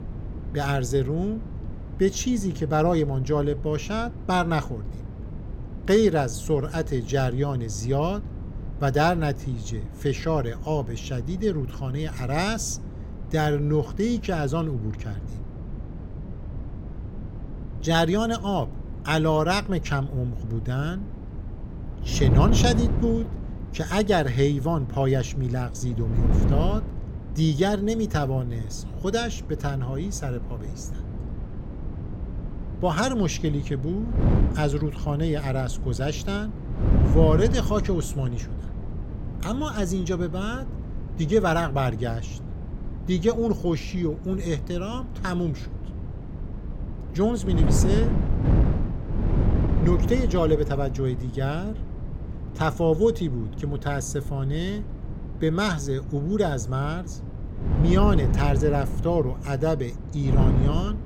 به ارز روم به چیزی که برایمان جالب باشد بر نخوردیم غیر از سرعت جریان زیاد و در نتیجه فشار آب شدید رودخانه عرس در نقطه ای که از آن عبور کردیم جریان آب علا رقم کم بودن چنان شدید بود که اگر حیوان پایش می لغزید و می افتاد، دیگر نمی توانست خودش به تنهایی سر پا بیستد با هر مشکلی که بود از رودخانه عرس گذشتند وارد خاک عثمانی شدند اما از اینجا به بعد دیگه ورق برگشت دیگه اون خوشی و اون احترام تموم شد جونز مینویسه نکته جالب توجه دیگر تفاوتی بود که متاسفانه به محض عبور از مرز میان طرز رفتار و ادب ایرانیان